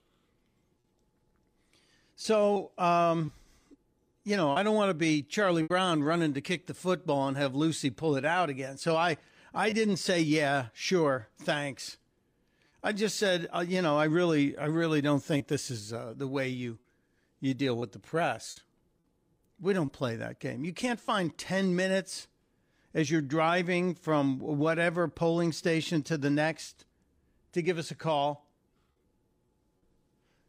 so, um, you know, I don't want to be Charlie Brown running to kick the football and have Lucy pull it out again. So I, I didn't say, yeah, sure, thanks. I just said, uh, you know, I really, I really don't think this is uh, the way you, you deal with the press. We don't play that game. You can't find 10 minutes as you're driving from whatever polling station to the next to give us a call.